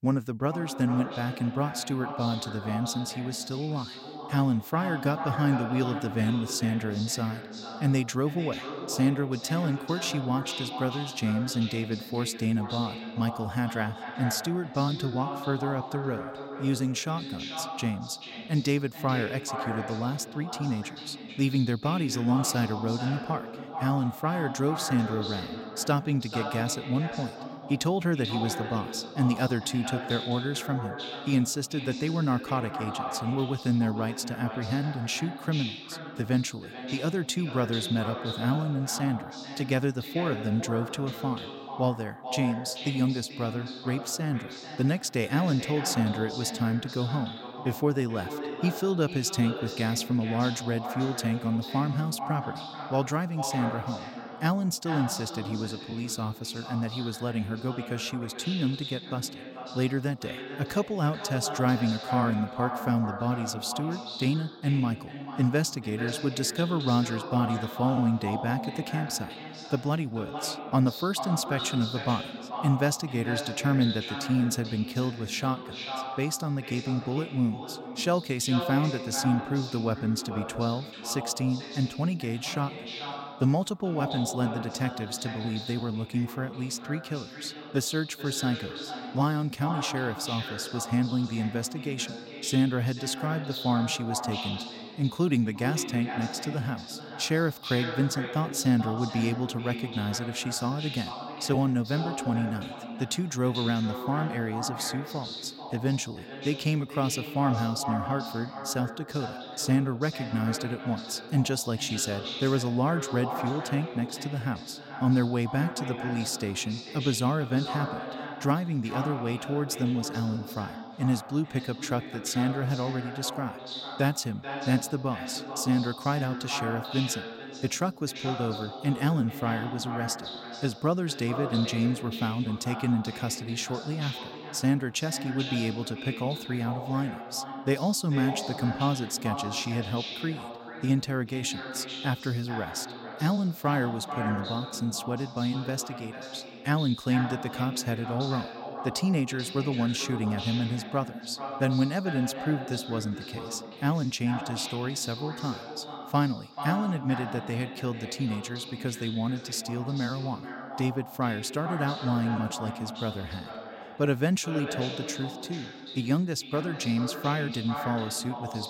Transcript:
One of the brothers then went back and brought Stuart Bod to the van, since he was still alive. Alan Fryer got behind the wheel of the van with Sandra inside. And they drove away. Sandra would tell in court she watched as brothers James and David forced Dana Baud, Michael Hadrath, and Stuart Baud to walk further up the road, using shotguns. James and David Fryer executed the last three teenagers, leaving their bodies alongside a road in the park. Alan Fryer drove Sandra around, stopping to get gas at one point. He told her that he was the boss, and the other two took their orders from him. He insisted that they were narcotic agents and were within their rights to apprehend and shoot criminals. Eventually, the other two brothers met up with Alan and Sandra. Together, the four of them drove to a farm. While there, James, the youngest brother, raped Sandra. The next day, Alan told Sandra it was time to go home. Before they left, he filled up his tank with gas from a large red fuel tank on the farmhouse property. While driving Sandra home, Allen still insisted he was a police officer and that he was letting her go because she was too young to get busted. Later that day, a couple out test driving a car in the park found the bodies of Stuart, Dana, and Michael. Investigators would discover Roger's body the following day back at the campsite. The bloody woods. On the first inspection of the bodies, investigators determined that the teens had been killed with shotguns, based on the gaping bullet wounds. Shell casing found at the scene proved the weapons to be 12, 16, and 20 gauge shotguns. The multiple weapons led the detectives to believe they were looking for at least three killers. The search for psychos. Lyon County Sheriff's Office was handling the investigation. Sandra had described the farm she was taken to, including the gas tank next to the house. Sheriff Craig Vincent thought Sandra would be able to recognize it if she saw it again. So on November 29th, the two drove around the farm areas of Sioux Falls. Eventually, they came across a farmhouse near Hartford, South Dakota. Sandra recognized it at once, and just like she said, there was a large red fuel tank next to the house. On their way back to the police station, a bizarre event happened. Driving the other way towards them was Alan Fryer in his blue pickup truck that Sandra had already described. That's him, that's the boss, Sandra cried out to Sheriff Vincent. The truck was pulled over, and Alan Fryer was arrested. His brothers David and James were found and taken into custody shortly after. Sandra Chesky would be able to pick all three out of lineups. They also matched the composite sketches she had helped create, the interrogations. After his arrest, Alan Fryer was put in the box and sweated by investigators. Alan claimed that the cops had it all wrong. The teenagers were the ones shooting at him and his brothers. Then, when evidence proved this wasn't the case, Alan changed his story several times. Finally, Alan admitted that they had killed the teenagers because they wanted to steal the marijuana. David Fryer started out lying much like his brother had, but eventually told the truth too. The youngest brother, James Fryer, didn't follow suit with his